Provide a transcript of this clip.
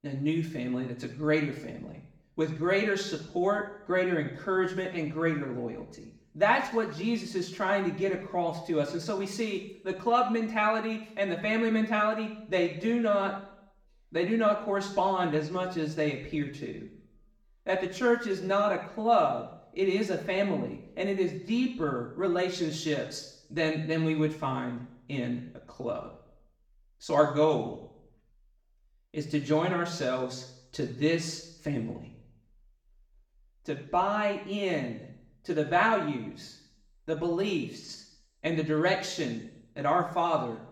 a new family that's a greater family with greater support greater encouragement and greater loyalty that's what jesus is trying to get across to us and so we see the club mentality and the family mentality they do not they do not correspond as much as they appear to. That the church is not a club, it is a family, and it is deeper relationships than, than we would find in a club. So, our goal is to join ourselves to this family, to buy in to the values, the beliefs, and the direction that our father